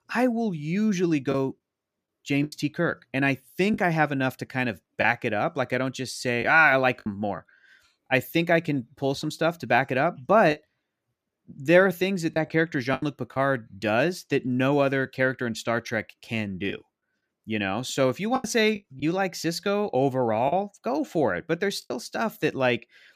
I will usually go James T Kirk and I think I have enough to kind of back it up like I don't just say ah I like him more I think I can pull some stuff to back it up but there are things that that character jean-luc picard does that no other character in star trek can do you know so if you want to say you like cisco overall go for it but there's still stuff that like